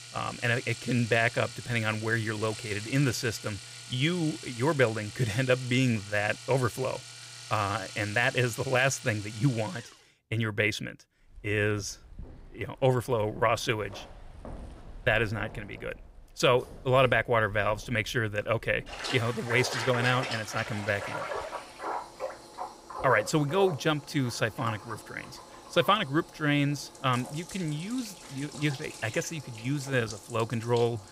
um, and it can back up depending on where you're located in the system. You, your building, could end up being that overflow, uh, and that is the last thing that you want in your basement is, you know, overflow raw sewage. That is not going to be good. So, a lot of backwater valves to make sure that okay, you know, the waste is going out and it's not coming back in. All right, so we go jump to siphonic roof drains. Siphonic roof drains—you um, can use, you, you I guess, you could use it as a flow control